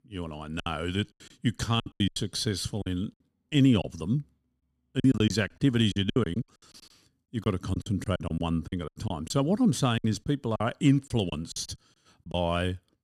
you and I know that you can't be successful in any of them, any of these activities you're doing. You've got to concentrate on one thing at a time. So what I'm saying is people are influenced by.